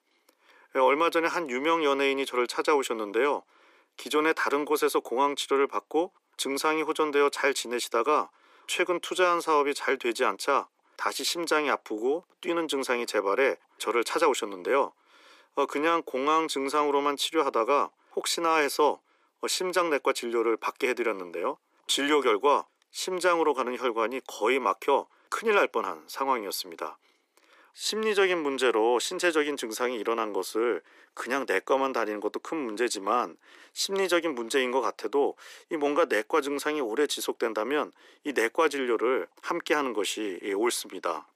얼마 전에 한 유명 연예인이 저를 찾아오셨는데요. 기존에 다른 곳에서 공황치료를 받고 증상이 호전되어 잘 지내시다가 최근 투자한 사업이 잘 되지 않자 다시 심장이 아프고 뛰는 증상이 재발해 저를 찾아오셨는데요. 그냥 공황증상으로만 치료하다가 혹시나 해서 심장내과 진료를 받게 해드렸는데요. 진료 결과 심장으로 가는 혈관이 거의 막혀 큰일 날 뻔한 상황이었습니다. 심리적인 문제로 신체적인 증상이 일어난 것을 그냥 내과만 다니는 것도 큰 문제지만 심리적인 문제인 것 같아도 이 뭔가 내과 증상이 오래 지속된다면 이 내과 진료를 함께 하는 것이 옳습니다.